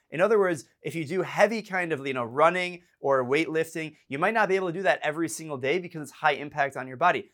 In other words, if you do heavy kind of, you know, running or weightlifting, you might not be able to do that every single day because it's high impact on your body.